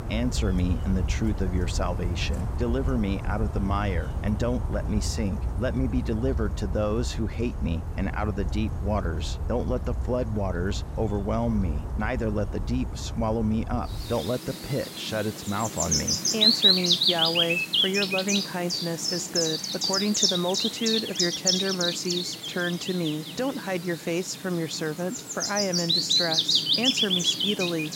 answer me in the truth of your salvation. Deliver me out of the mire, and don't let me sink. Let me be delivered to those who hate me, and out of the deep waters. Don't let the flood waters overwhelm me, neither let the deep swallow me up. Don't let the pit shut its mouth on me. Answer me, Yahweh, for your loving kindness is good. According to the multitude of your tender mercies, turn to me. Don't hide your face from your servant, for I am in distress. Answer me speedily,